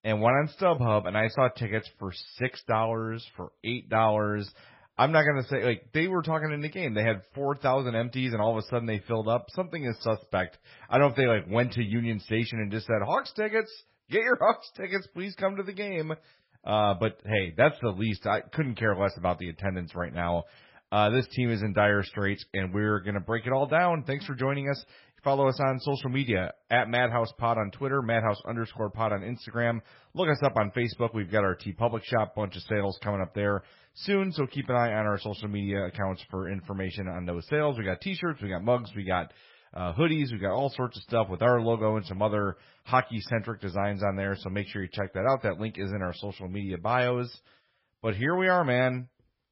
and went on StubHub and I saw tickets for six dollars for eight dollars. I'm not gonna say like they were talking in the game. They had four thousand empties and all of a sudden they filled up. Something is suspect. I don't know if they like went to Union Station and just said Hawks tickets. Get your Hawks tickets, please come to the game. Uh, but hey, that's the least. I couldn't care less about the attendance right now. Uh, this team is in dire straits, and we're gonna break it all down. Thanks for joining us. Follow us on social media at MadhousePod on Twitter, Madhouse underscore Pod on Instagram. Look us up on Facebook. We've got our T Public Shop bunch of sales coming up there soon. So keep an eye on our social media accounts for information on those sales. We got T shirts, we got mugs, we got. Uh, hoodies. We've got all sorts of stuff with our logo and some other hockey centric designs on there. So make sure you check that out. That link is in our social media bios. But here we are, man.